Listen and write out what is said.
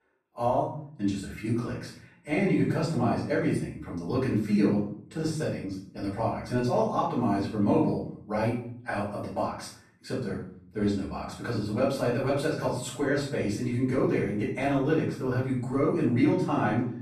all in just a few clicks. And you can customize everything from the look and feel to the settings and the products. And it's all optimized for mobile right out of the box, except they're there is no box because it's a website. That website's called Squarespace, and you can go there and get analytics that will help you grow in real time.